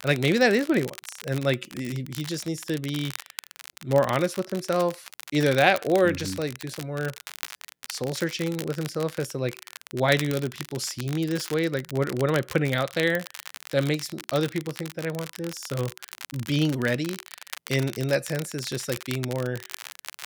and like maybe that is what he wants and like he he just needs to be more honest with himself either that or mm-hmm. just like do some more soul searching with himself as to like why do other people see me this way like what what am i putting out there that makes other people think that i want this so being ready in in that sense is just like being more